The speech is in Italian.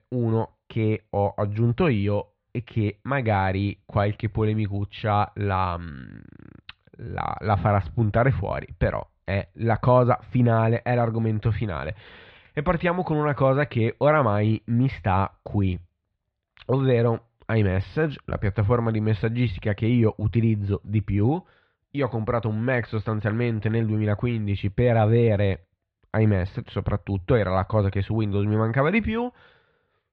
uno che ho aggiunto io e che magari qualche polemicuccia la, la, la farà spuntare fuori però è la cosa finale, è l'argomento finale e partiamo con una cosa che oramai mi sta qui ovvero iMessage, la piattaforma di messaggistica che io utilizzo di più io ho comprato un Mac sostanzialmente nel 2015 per avere iMessage soprattutto, era la cosa che su Windows mi mancava di più